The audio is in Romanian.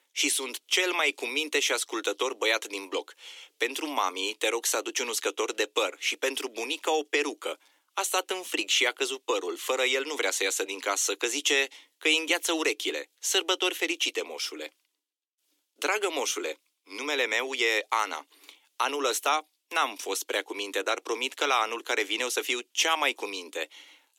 și sunt cel mai cuminte și ascultător băiat din bloc. Pentru mami te rog să aduci un uscător de păr și pentru bunica o perucă a stat în frig și a căzut părul, fără el nu vrea să iasă din casă, că zice că îi îngheață urechile. Sărbători fericite, moșule! Dragă moșule, numele meu e Ana. Anul ăsta n-am fost prea cu minte, dar promit că la anul care vine o să fiu cea mai cu minte.